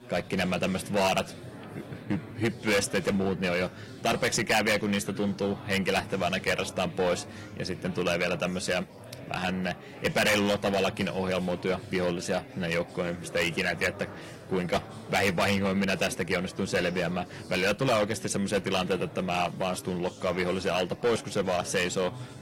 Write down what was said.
kaikki nämä tämmöiset vaarat, Hy- hyppyesteet ja muut, niin on jo tarpeeksi käviä, kun niistä tuntuu henkilähtävänä kerrastaan pois, ja sitten tulee vielä tämmöisiä vähän epäreilulla tavallakin ohjelmoituja vihollisia sinne joukkoon, mistä ei ikinä tiedä, että kuinka vähin vahingoin minä tästäkin onnistun selviämään. Välillä tulee oikeasti semmoisia tilanteita, että mä vaan stun lokkaa vihollisia alta pois, kun se vaan seisoo,